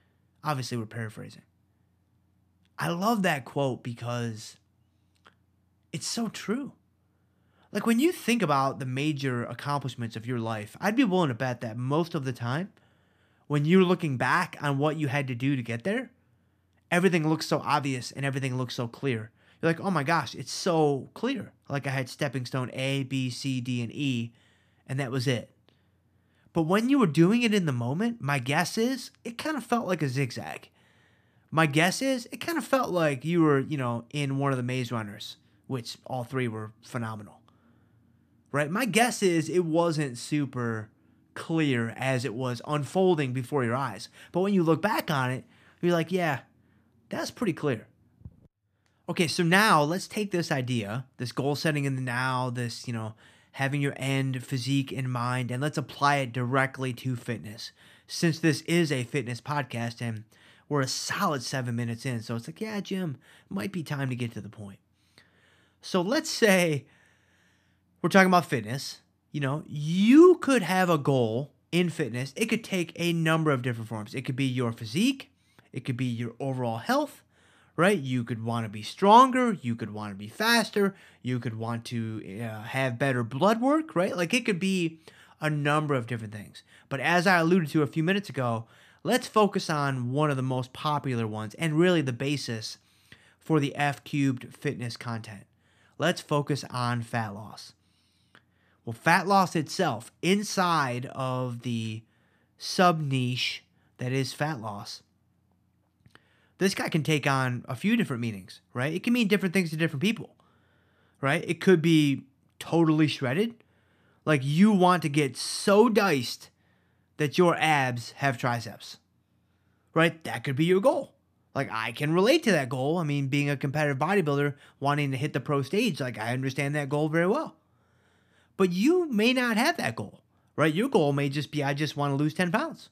Obviously, we're paraphrasing. I love that quote because it's so true. Like when you think about the major accomplishments of your life, I'd be willing to bet that most of the time. When you're looking back on what you had to do to get there, everything looks so obvious and everything looks so clear. You're like, oh my gosh, it's so clear. Like I had stepping stone A, B, C, D, and E, and that was it. But when you were doing it in the moment, my guess is it kind of felt like a zigzag. My guess is it kind of felt like you were, you know, in one of the maze runners, which all three were phenomenal, right? My guess is it wasn't super. Clear as it was unfolding before your eyes. But when you look back on it, you're like, yeah, that's pretty clear. Okay, so now let's take this idea, this goal setting in the now, this, you know, having your end physique in mind, and let's apply it directly to fitness. Since this is a fitness podcast and we're a solid seven minutes in, so it's like, yeah, Jim, might be time to get to the point. So let's say we're talking about fitness. You know, you could have a goal in fitness. It could take a number of different forms. It could be your physique. It could be your overall health, right? You could want to be stronger. You could want to be faster. You could want to uh, have better blood work, right? Like it could be a number of different things. But as I alluded to a few minutes ago, let's focus on one of the most popular ones and really the basis for the F cubed fitness content. Let's focus on fat loss. Well, fat loss itself inside of the sub niche that is fat loss, this guy can take on a few different meanings, right? It can mean different things to different people, right? It could be totally shredded. Like, you want to get so diced that your abs have triceps, right? That could be your goal. Like, I can relate to that goal. I mean, being a competitive bodybuilder, wanting to hit the pro stage, like, I understand that goal very well. But you may not have that goal, right? Your goal may just be I just want to lose ten pounds,